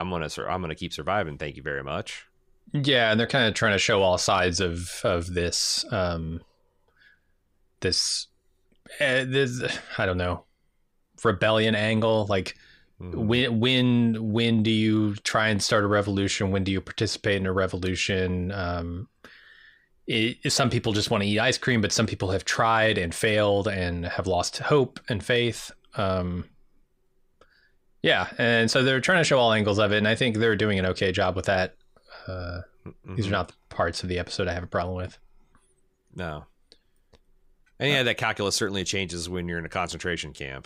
I'm gonna, sur- I'm gonna keep surviving. Thank you very much. Yeah, and they're kind of trying to show all sides of of this, um, this, uh, this. I don't know. Rebellion angle, like, mm-hmm. when, when, when do you try and start a revolution? When do you participate in a revolution? Um, it, some people just want to eat ice cream, but some people have tried and failed and have lost hope and faith. Um, yeah. And so they're trying to show all angles of it. And I think they're doing an okay job with that. Uh, mm-hmm. These are not the parts of the episode I have a problem with. No. And yeah, that calculus certainly changes when you're in a concentration camp.